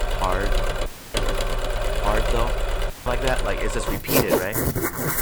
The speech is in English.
hard yeah. hard though something like that like it's just repeated uh-huh. right